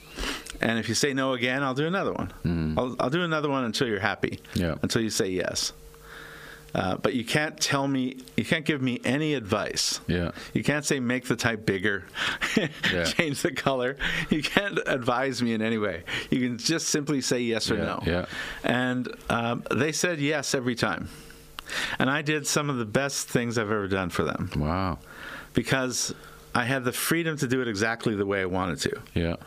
And if you say no again, I'll do another one. Mm. I'll, I'll do another one until you're happy, Yeah. until you say yes. Uh, but you can't tell me, you can't give me any advice. Yeah. You can't say, make the type bigger, yeah. change the color. You can't advise me in any way. You can just simply say yes or yeah, no. Yeah and um, they said yes every time and i did some of the best things i've ever done for them wow because i had the freedom to do it exactly the way i wanted to yeah